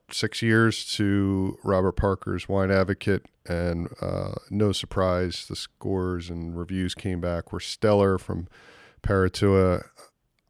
six years to Robert Parker's Wine Advocate, and uh, no surprise, the scores and reviews came back were stellar from Paratua